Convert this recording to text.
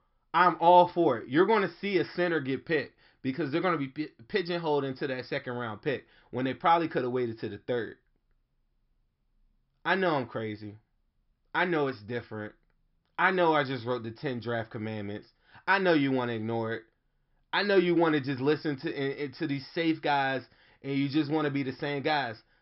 I'm all for it. You're going to see a center get picked because they're going to be p- pigeonholed into that second round pick when they probably could have waited to the third. I know I'm crazy, I know it's different. I know I just wrote the 10 draft commandments. I know you want to ignore it. I know you want to just listen to to these safe guys and you just want to be the same guys